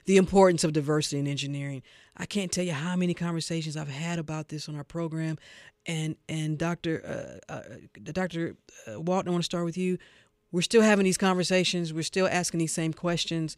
The importance of diversity in engineering. I can't tell you how many conversations I've had about this on our program, and and Doctor uh, uh, Doctor Walton, I want to start with you. We're still having these conversations. We're still asking these same questions